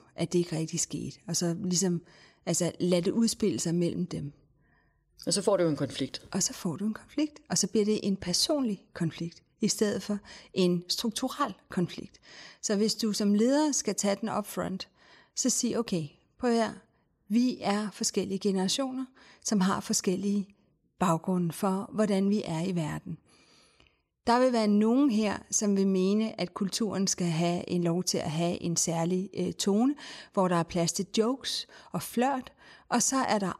at det ikke er rigtig sket. Og så ligesom, altså, lad det udspille sig mellem dem. Og så får du en konflikt. Og så får du en konflikt. Og så bliver det en personlig konflikt i stedet for en strukturel konflikt. Så hvis du som leder skal tage den up front, så sig okay, på her, vi er forskellige generationer, som har forskellige baggrunde for hvordan vi er i verden. Der vil være nogen her, som vil mene at kulturen skal have en lov til at have en særlig tone, hvor der er plads til jokes og flørt, og så er der